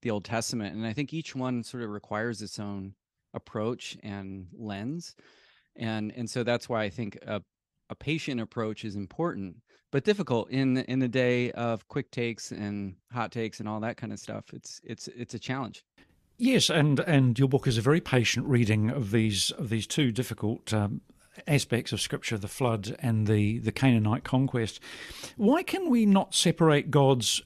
the Old Testament. and I think each one sort of requires its own approach and lens. and, and so that's why I think a, a patient approach is important, but difficult. in the, in the day of quick takes and hot takes and all that kind of stuff, it's it's, it's a challenge. Yes, and, and your book is a very patient reading of these, of these two difficult um, aspects of Scripture, the flood and the, the Canaanite conquest. Why can we not separate God's